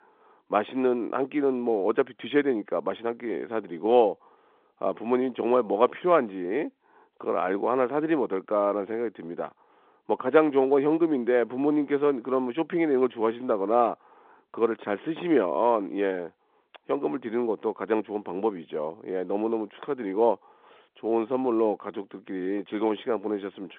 맛있는 한끼는 뭐 어차피 드셔야 되니까 맛있는 한끼 사드리고 아 부모님 이 정말 뭐가 필요한지 그걸 알고 하나 사드리면 어떨까라는 생각이 듭니다. 뭐 가장 좋은 건 현금인데 부모님께서 그런 쇼핑에 있는 걸 좋아하신다거나 그거를 잘 쓰시면 예. 현금을 드리는 것도 가장 좋은 방법이죠. 예, 너무 너무 축하드리고 좋은 선물로 가족들끼리 즐거운 시간 보내셨으면